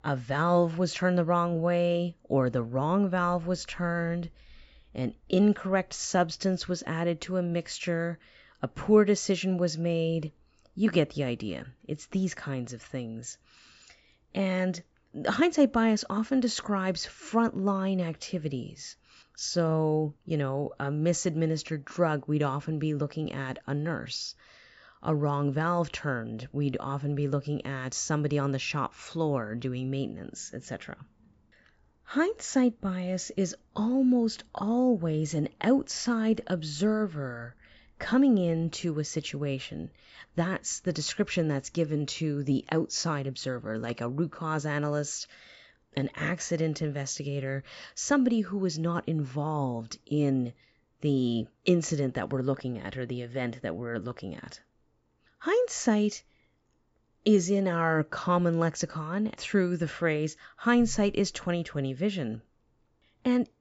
a valve was turned the wrong way, or the wrong valve was turned, an incorrect substance was added to a mixture, a poor decision was made. You get the idea. It's these kinds of things. And the hindsight bias often describes frontline activities. So, you know, a misadministered drug, we'd often be looking at a nurse. A wrong valve turned. We'd often be looking at somebody on the shop floor doing maintenance, etc. Hindsight bias is almost always an outside observer coming into a situation. That's the description that's given to the outside observer, like a root cause analyst, an accident investigator, somebody who is not involved in the incident that we're looking at or the event that we're looking at. Hindsight is in our common lexicon through the phrase, hindsight is 20 20 vision. And